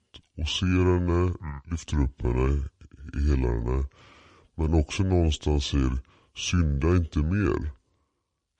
och ser henne, mm. lyfter upp henne, hela henne. Men också någonstans säger, synda inte mer.